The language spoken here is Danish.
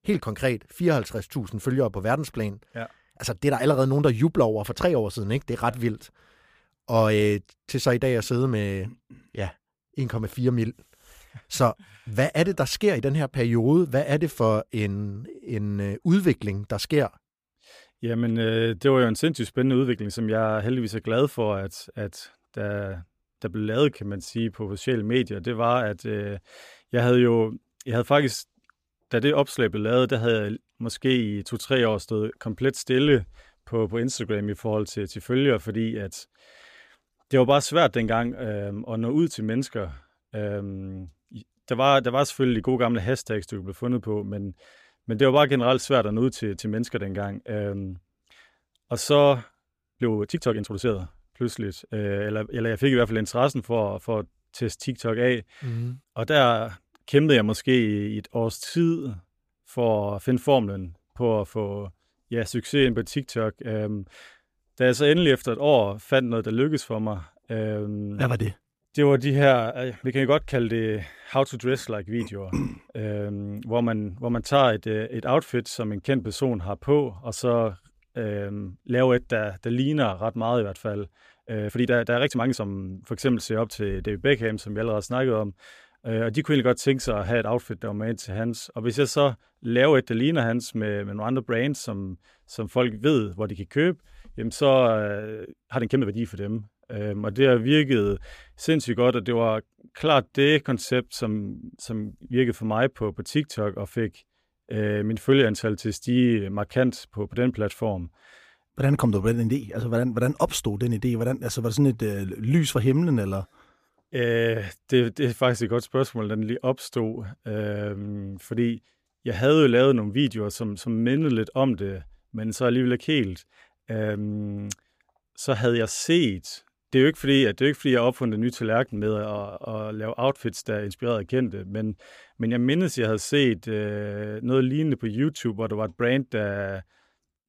helt konkret, 54.000 følgere på verdensplan. Ja. Altså, det er der allerede nogen, der jubler over for tre år siden, ikke? Det er ret vildt. Og øh, til så i dag at sidde med ja 1,4 mil. Så, hvad er det, der sker i den her periode? Hvad er det for en, en udvikling, der sker? Jamen, øh, det var jo en sindssygt spændende udvikling, som jeg heldigvis er glad for, at, at der, der, blev lavet, kan man sige, på sociale medier, det var, at øh, jeg havde jo, jeg havde faktisk, da det opslag blev lavet, der havde jeg måske i to-tre år stået komplet stille på, på Instagram i forhold til, til følger, fordi at det var bare svært dengang gang øh, at nå ud til mennesker. Øh, der, var, der var selvfølgelig de gode gamle hashtags, du blev fundet på, men, men, det var bare generelt svært at nå ud til, til mennesker dengang. Øh, og så blev TikTok introduceret, Pludselig, eller jeg fik i hvert fald interessen for at, for at teste TikTok af. Mm-hmm. Og der kæmpede jeg måske i et års tid for at finde formlen på at få ja, succes ind på TikTok. Da jeg så endelig efter et år fandt noget, der lykkedes for mig. Hvad var det? Det var de her, vi kan godt kalde det How to Dress Like videoer, hvor, man, hvor man tager et, et outfit, som en kendt person har på, og så ähm, laver et, der, der ligner ret meget i hvert fald fordi der, der, er rigtig mange, som for eksempel ser op til David Beckham, som vi allerede har snakket om, og de kunne egentlig godt tænke sig at have et outfit, der var til hans. Og hvis jeg så laver et, der ligner hans med, med nogle andre brands, som, som folk ved, hvor de kan købe, jamen så har det en kæmpe værdi for dem. og det har virket sindssygt godt, og det var klart det koncept, som, som virkede for mig på, på TikTok og fik min følgeantal til at stige markant på, på den platform. Hvordan kom du på den idé? Altså, hvordan, hvordan opstod den idé? Hvordan, altså, var det sådan et øh, lys fra himlen, eller...? Æh, det, det, er faktisk et godt spørgsmål, den lige opstod, Æh, fordi jeg havde jo lavet nogle videoer, som, som mindede lidt om det, men så alligevel ikke helt. Æh, så havde jeg set... Det er jo ikke, fordi, at ja, det er jo ikke fordi jeg opfandt en ny tallerken med at, at, at lave outfits, der inspirerede inspireret kendte, men, men, jeg mindes, at jeg havde set øh, noget lignende på YouTube, hvor der var et brand, der,